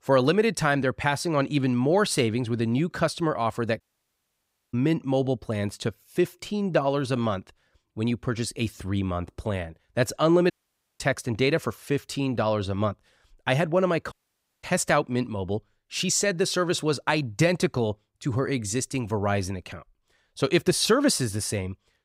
For a limited time, they're passing on even more savings with a new customer offer that Mint Mobile plans to $15 a month when you purchase a three month plan. That's unlimited text, and data for $15 a month. I had one of my coworkers test out Mint Mobile. She said the service was identical to her existing Verizon account. So if the service is the same,